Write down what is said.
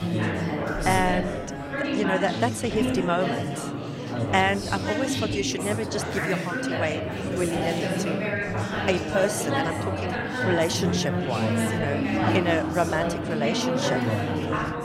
and th- you know that that's a hefty moment and i've always felt you should never just give your heart away willy-nilly to a person and i'm talking relationship wise you know in a romantic relationship